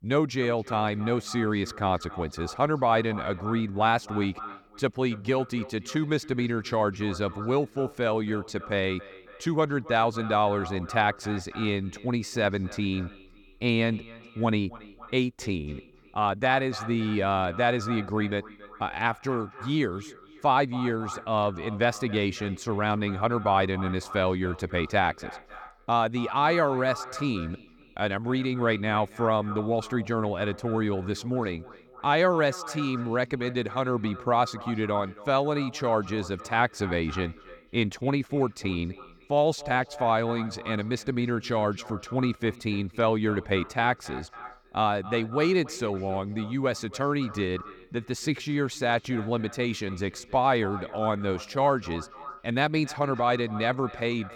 no jail time, no serious consequences. Hunter Biden agreed last week. To plead guilty to two misdemeanor charges of willful failure to pay two hundred thousand dollars in taxes in twenty seventeen and twenty eighteen. Uh, that is the uh, that is the agreement uh, after years, five years of investigation surrounding Hunter Biden and his failure to pay taxes. Uh, the IRS team and I'm reading right now from the Wall Street Journal editorial this morning irs team recommended hunter be prosecuted on felony charges of tax evasion in 2014 false tax filings and a misdemeanor charge for 2015 failure to pay taxes uh, they waited so long the u.s attorney did that the six-year statute of limitations expired on those charges and that means hunter biden never paid